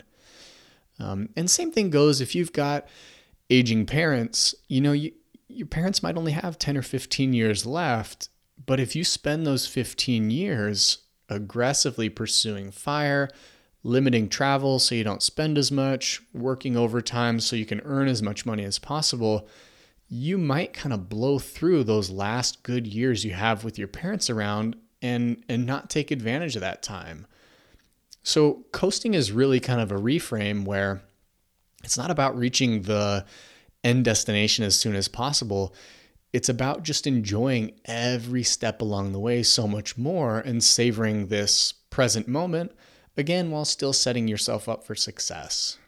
and same thing goes if you've got aging parents, you know, you, your parents might only have 10 or 15 years left, but if you spend those 15 years aggressively pursuing fire, limiting travel so you don't spend as much, working overtime so you can earn as much money as possible, you might kind of blow through those last good years you have with your parents around and and not take advantage of that time. So, coasting is really kind of a reframe where it's not about reaching the end destination as soon as possible, it's about just enjoying every step along the way so much more and savoring this present moment. Again, while still setting yourself up for success,